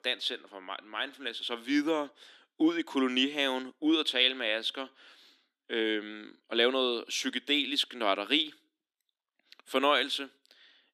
Dansk Center for Mindfulness og så videre ud i kolonihaven, ud og tale med Asger, øh, og lave noget psykedelisk nørderi. Fornøjelse.